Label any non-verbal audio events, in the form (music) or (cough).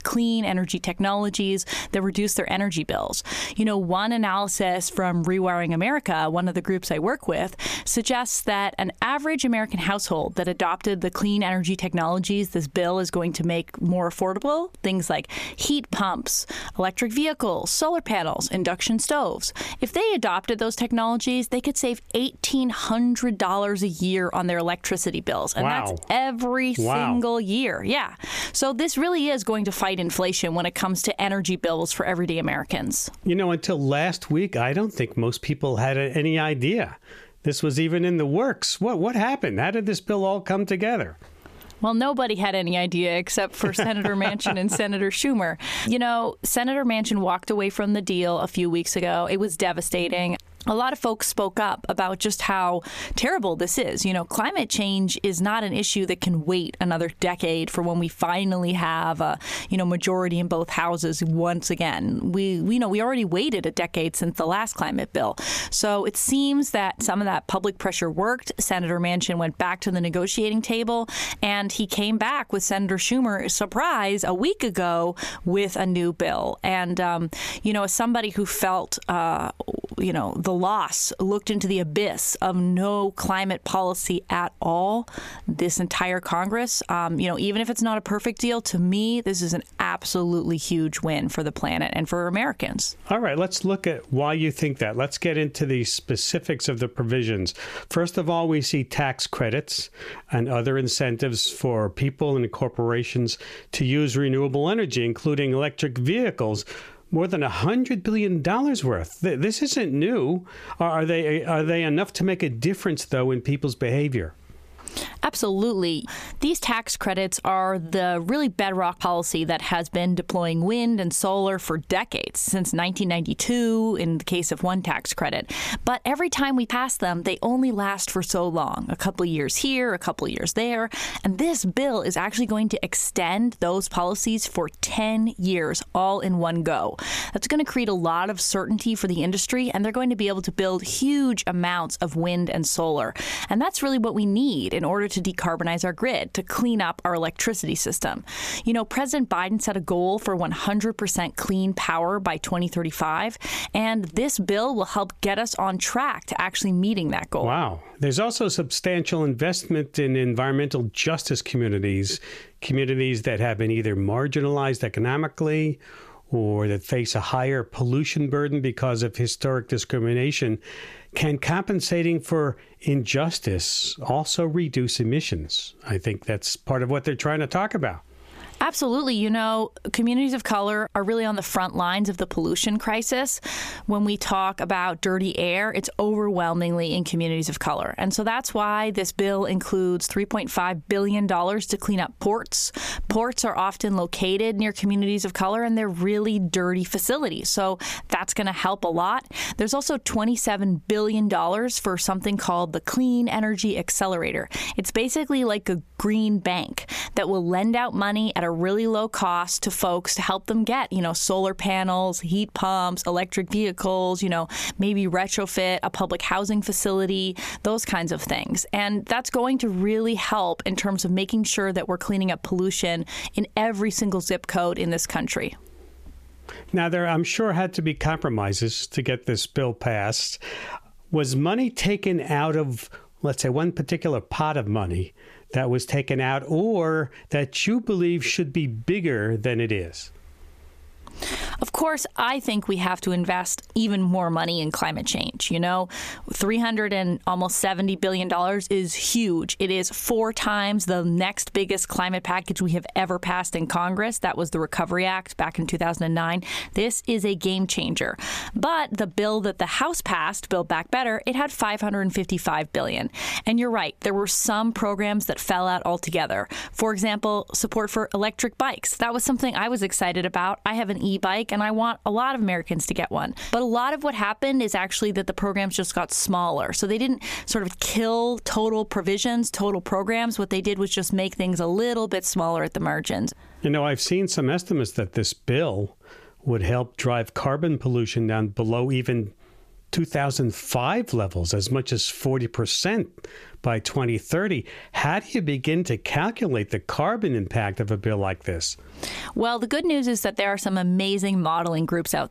clean energy technologies that reduce their energy bills. You know, one analysis from Rewiring America, one of the groups I work with, suggests that an average American household that adopted the clean energy technologies this bill is going to make more affordable, things like heat pumps, electric vehicles, solar panels, induction stoves, if they adopted those technologies, they could save $1,800 a year on their electricity bills. And wow. that's every wow. single year. Yeah. So this really is going to fight inflation when it comes to energy bills for every the Americans, you know, until last week, I don't think most people had any idea this was even in the works. What what happened? How did this bill all come together? Well, nobody had any idea except for Senator (laughs) Manchin and Senator Schumer. You know, Senator Manchin walked away from the deal a few weeks ago. It was devastating. A lot of folks spoke up about just how terrible this is. You know, climate change is not an issue that can wait another decade for when we finally have a you know majority in both houses once again. We you know we already waited a decade since the last climate bill. So it seems that some of that public pressure worked. Senator Manchin went back to the negotiating table and he came back with Senator Schumer, surprise, a week ago with a new bill. And um, you know, as somebody who felt. Uh, You know, the loss looked into the abyss of no climate policy at all. This entire Congress, um, you know, even if it's not a perfect deal, to me, this is an absolutely huge win for the planet and for Americans. All right, let's look at why you think that. Let's get into the specifics of the provisions. First of all, we see tax credits and other incentives for people and corporations to use renewable energy, including electric vehicles. More than hundred billion dollars worth. This isn't new. Are they? Are they enough to make a difference, though, in people's behavior? Absolutely. These tax credits are the really bedrock policy that has been deploying wind and solar for decades, since 1992, in the case of one tax credit. But every time we pass them, they only last for so long a couple of years here, a couple of years there. And this bill is actually going to extend those policies for 10 years, all in one go. That's going to create a lot of certainty for the industry, and they're going to be able to build huge amounts of wind and solar. And that's really what we need in order to decarbonize our grid. To clean up our electricity system. You know, President Biden set a goal for 100% clean power by 2035, and this bill will help get us on track to actually meeting that goal. Wow. There's also substantial investment in environmental justice communities communities that have been either marginalized economically or that face a higher pollution burden because of historic discrimination. Can compensating for injustice also reduce emissions? I think that's part of what they're trying to talk about. Absolutely. You know, communities of color are really on the front lines of the pollution crisis when we talk about dirty air it's overwhelmingly in communities of color and so that's why this bill includes 3.5 billion dollars to clean up ports ports are often located near communities of color and they're really dirty facilities so that's going to help a lot there's also 27 billion dollars for something called the clean energy accelerator it's basically like a green bank that will lend out money at a really low cost to folks to help them get you know solar panels heat pumps electric vehicles you know, maybe retrofit a public housing facility, those kinds of things. And that's going to really help in terms of making sure that we're cleaning up pollution in every single zip code in this country. Now, there, I'm sure, had to be compromises to get this bill passed. Was money taken out of, let's say, one particular pot of money that was taken out or that you believe should be bigger than it is? Of course, I think we have to invest even more money in climate change, you know? 300 and almost 70 billion dollars is huge. It is four times the next biggest climate package we have ever passed in Congress. That was the Recovery Act back in 2009. This is a game changer. But the bill that the House passed, Bill Back Better, it had 555 billion. billion. And you're right, there were some programs that fell out altogether. For example, support for electric bikes. That was something I was excited about. I have an e-bike and I want a lot of Americans to get one. But a lot of what happened is actually that the programs just got Smaller. So they didn't sort of kill total provisions, total programs. What they did was just make things a little bit smaller at the margins. You know, I've seen some estimates that this bill would help drive carbon pollution down below even 2005 levels, as much as 40% by 2030. How do you begin to calculate the carbon impact of a bill like this? Well, the good news is that there are some amazing modeling groups